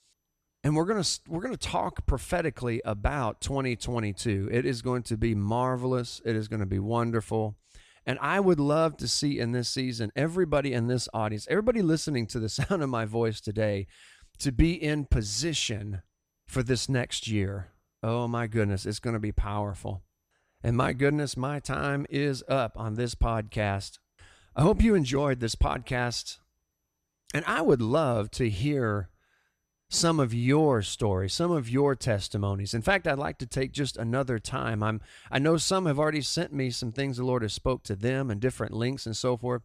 and we're going to we're going to talk prophetically about 2022 it is going to be marvelous it is going to be wonderful and I would love to see in this season, everybody in this audience, everybody listening to the sound of my voice today, to be in position for this next year. Oh my goodness, it's going to be powerful. And my goodness, my time is up on this podcast. I hope you enjoyed this podcast. And I would love to hear some of your stories some of your testimonies in fact i'd like to take just another time i'm i know some have already sent me some things the lord has spoke to them and different links and so forth